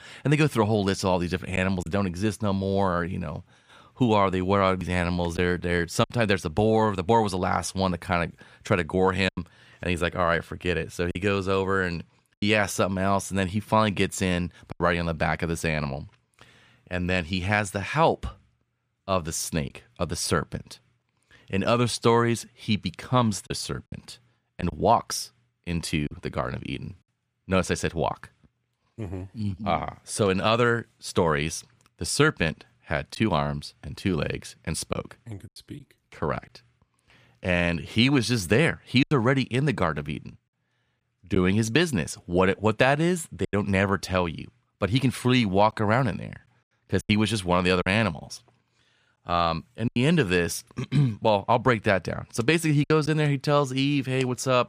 And they go through a whole list of all these different animals that don't exist no more, or you know, who are they? What are these animals? they there. Sometimes there's a the boar. The boar was the last one to kind of try to gore him. And he's like, all right, forget it. So he goes over and he asks something else. And then he finally gets in by riding on the back of this animal. And then he has the help of the snake, of the serpent. In other stories, he becomes the serpent and walks into the Garden of Eden. Notice I said walk. Mm-hmm. Mm-hmm. Uh-huh. So in other stories, the serpent had two arms and two legs and spoke. And could speak. Correct. And he was just there. He was already in the Garden of Eden doing his business. What, it, what that is, they don't never tell you. But he can freely walk around in there because he was just one of the other animals. Um, and the end of this, well, I'll break that down. So basically, he goes in there, he tells Eve, hey, what's up?